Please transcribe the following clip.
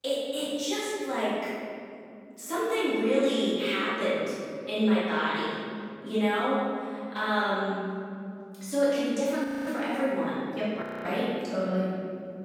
it it just like something really happened in my body you know um, so it can be different for everyone yep right totally